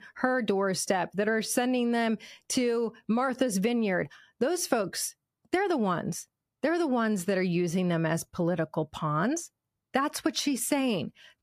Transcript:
her doorstep, that are sending them to Martha's Vineyard. Those folks, they're the ones. They're the ones that are using them as political pawns. That's what she's saying.